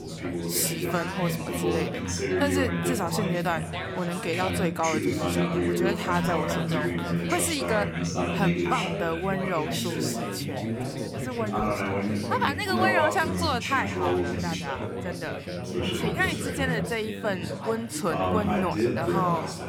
十分或什么之类的。但是至少现阶段，我能给到最高的就是九。我觉得它在我心中会是一个很棒的温柔舒适圈，真的就是温柔香。他把那个温柔香做的太好了，大家真的情爱之间的这一份温存温暖，然后